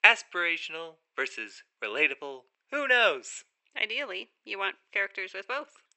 aspirational versus relatable who knows ideally you want characters with both